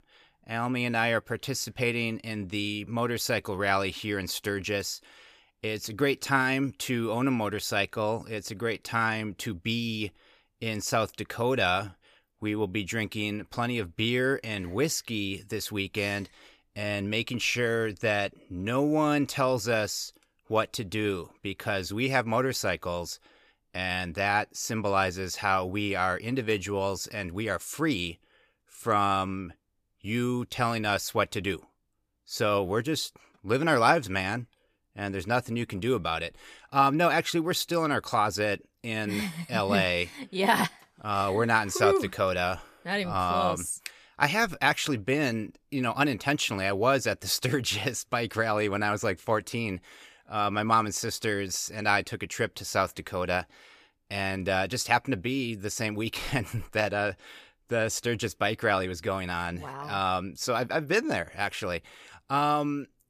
Almi and I are participating in the motorcycle rally here in Sturgis. It's a great time to own a motorcycle. It's a great time to be in South Dakota. We will be drinking plenty of beer and whiskey this weekend and making sure that no one tells us what to do because we have motorcycles and that symbolizes how we are individuals and we are free from you telling us what to do. So we're just living our lives, man. And there's nothing you can do about it. Um, no, actually, we're still in our closet in LA. yeah. Uh, we're not in Whew. South Dakota. Not even um, close. I have actually been, you know, unintentionally, I was at the Sturgis bike rally when I was like 14. Uh, my mom and sisters and I took a trip to South Dakota and uh, just happened to be the same weekend that uh, the Sturgis bike rally was going on. Wow. Um, so I've, I've been there, actually. Um,